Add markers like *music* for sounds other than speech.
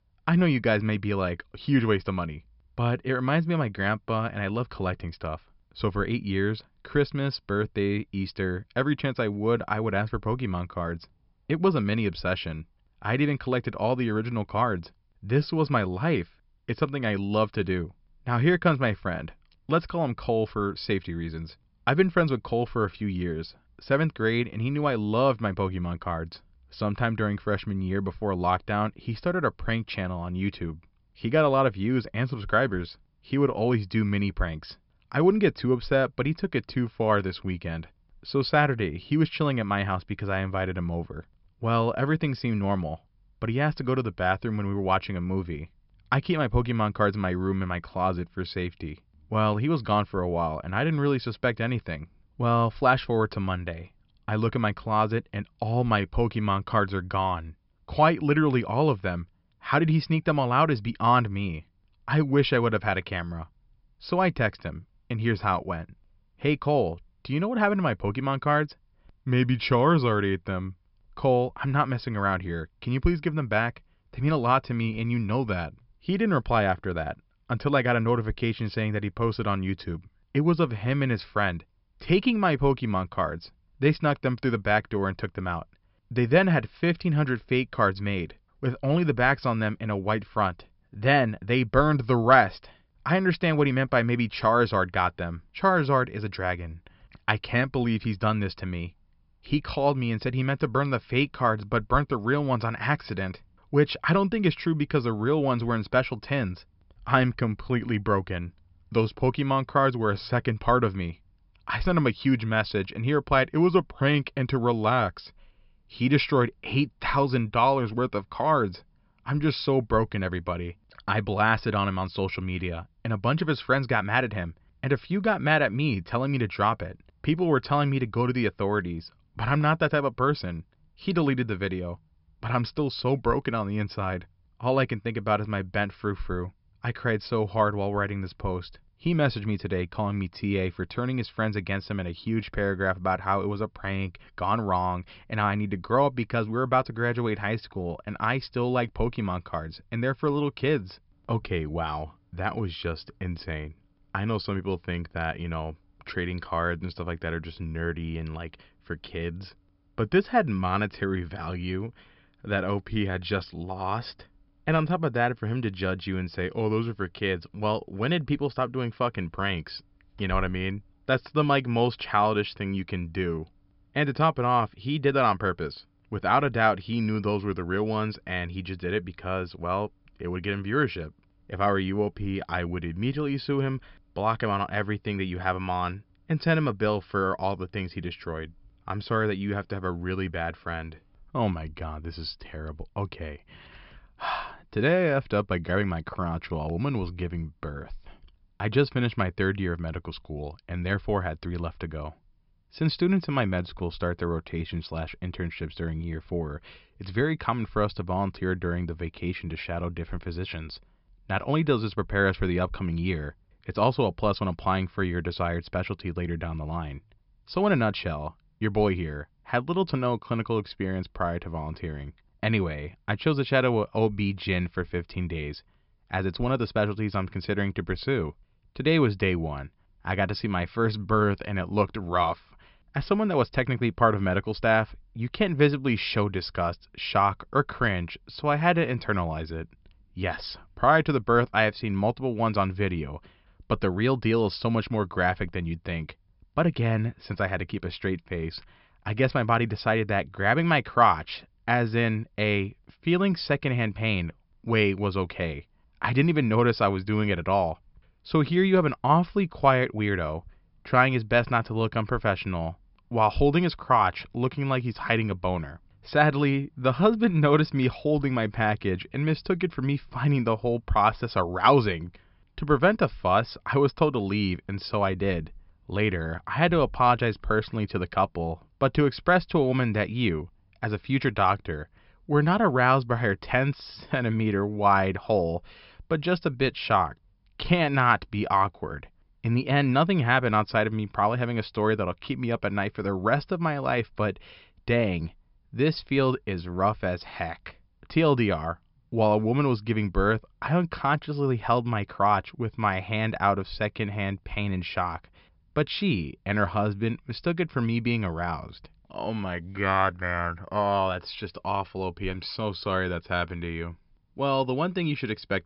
I know you guys may be like, a huge waste of money, but it reminds me of my grandpa, and I love collecting stuff. So, for eight years, Christmas, birthday, Easter, every chance I would, I would ask for Pokemon cards. It was a mini obsession. I'd even collected all the original cards. This was my life. It's something I love to do. Now, here comes my friend. Let's call him Cole for safety reasons. I've been friends with Cole for a few years, 7th grade, and he knew I loved my Pokemon cards. Sometime during freshman year before lockdown, he started a prank channel on YouTube. He got a lot of views and subscribers. He would always do mini pranks. I wouldn't get too upset, but he took it too far this weekend. So Saturday, he was chilling at my house because I invited him over. Well, everything seemed normal, but he asked to go to the bathroom when we were watching a movie. I keep my Pokemon cards in my room in my closet for safety. Well, he was gone for a while, and I didn't really suspect anything. Well, flash forward to Monday. I look in my closet, and all my Pokemon cards are gone. Quite literally all of them. How did he sneak them all out is beyond me. I wish I would have had a camera. So I text him, and here's how it went. Hey Cole, do you know what happened to my Pokemon cards? Maybe Char's already ate them. Cole, I'm not messing around here. Can you please give them back? They mean a lot to me, and you know that. He didn't reply after that. Until I got a notification saying that he posted on YouTube. It was of him and his friend taking my Pokemon cards. They snuck them through the back door and took them out. They then had 1500 fake cards made with only the backs on them in a white front. Then they burned the rest. I understand what he meant by maybe Charizard got them. Charizard is a dragon. I can't believe he's done this to me. He called me and said he meant to burn the fake cards but burnt the real ones on accident, which I don't think is true because the real ones were in special tins. I'm completely broken. Those Pokemon cards were a second part of me. I sent him a huge message and he replied it was a prank and to relax. He destroyed $8,000 worth of cards. I'm just so broken, everybody. I blasted on him on social media and a bunch of his friends got mad at him and a few got mad at me, telling me to drop it. People were telling me to go to the authorities, but I'm not that type of person. He deleted the video, but I'm still so broken on the inside. All I can think about is my bent frou-frou. I cried so hard while writing this post. He messaged me today, calling me TA for turning his friends against him in a huge paragraph about how it was a prank gone wrong and how I need to grow up because we're about to graduate high school and I still like Pokemon cards and they're for little kids. Okay, wow. That was just insane. I know some people think that, you know, trading cards and stuff like that are just nerdy and like for kids, but this had monetary value that OP had just lost. And on top of that, for him to judge you and say, oh, those are for kids, well, when did people stop doing fucking pranks? You know what I mean? That's the like, most childish thing you can do. And to top it off, he did that on purpose. Without a doubt, he knew those were the real ones, and he just did it because, well, it would get him viewership. If I were UOP, I would immediately sue him, block him on everything that you have him on, and send him a bill for all the things he destroyed. I'm sorry that you have to have a really bad friend. Oh my god, this is terrible. Okay. *sighs* Today I effed up by grabbing my crotch while a woman was giving birth. I just finished my third year of medical school and therefore had three left to go. Since students in my med school start their rotation/slash internships during year four, it's very common for us to volunteer during the vacation to shadow different physicians. Not only does this prepare us for the upcoming year, it's also a plus when applying for your desired specialty later down the line. So in a nutshell, your boy here had little to no clinical experience prior to volunteering anyway i chose to shadow of ob-jin for 15 days as it's one of the specialties i'm considering to pursue today was day one i got to see my first birth and it looked rough as someone that was technically part of medical staff you can't visibly show disgust shock or cringe so i had to internalize it yes prior to the birth i have seen multiple ones on video but the real deal is so much more graphic than you'd think but again since i had to keep a straight face i guess my body decided that grabbing my crotch as in a feeling secondhand pain way was okay. I didn't even notice I was doing it at all. So here you have an awfully quiet weirdo, trying his best not to look unprofessional, while holding his crotch looking like he's hiding a boner. Sadly, the husband noticed me holding my package and mistook it for me finding the whole process arousing. To prevent a fuss, I was told to leave, and so I did. Later, I had to apologize personally to the couple, but to express to a woman that you, as a future doctor, were not aroused by her ten centimeter wide hole, but just a bit shocked. Cannot be awkward. In the end, nothing happened outside of me probably having a story that'll keep me up at night for the rest of my life. But, dang, this field is rough as heck. Tldr: While a woman was giving birth, I unconsciously held my crotch with my hand out of secondhand pain and shock. But she and her husband mistook it for me being aroused. Oh my god, man. Oh, that's just awful, OP. I'm so sorry that's happened to you. Well, the one thing you should